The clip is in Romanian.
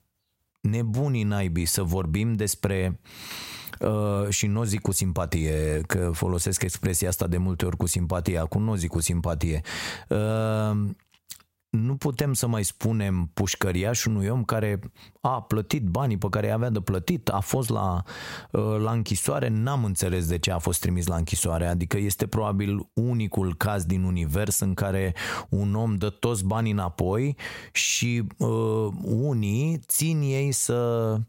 nebuni naibii să vorbim despre uh, și nozi cu simpatie, că folosesc expresia asta de multe ori cu simpatie, acum nozi cu simpatie. Uh, nu putem să mai spunem pușcăriaș unui om care a plătit banii pe care i avea de plătit, a fost la, la închisoare, n-am înțeles de ce a fost trimis la închisoare, adică este probabil unicul caz din univers în care un om dă toți banii înapoi și uh, unii țin ei să